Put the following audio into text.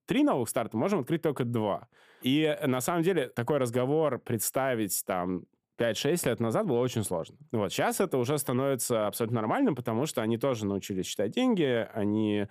три новых старта, можем открыть только два. И на самом деле такой разговор представить там. 5-6 лет назад было очень сложно. Вот сейчас это уже становится абсолютно нормальным, потому что они тоже научились считать деньги, они